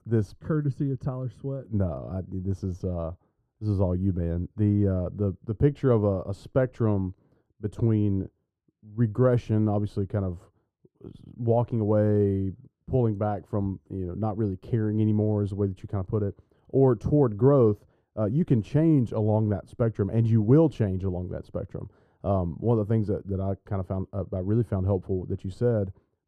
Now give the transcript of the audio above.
this courtesy of Tyler Sweat. No, I, this is uh this is all you man. The uh the, the picture of a, a spectrum between regression obviously kind of walking away pulling back from you know not really caring anymore is the way that you kind of put it or toward growth uh, you can change along that spectrum and you will change along that spectrum um, one of the things that, that i kind of found uh, i really found helpful that you said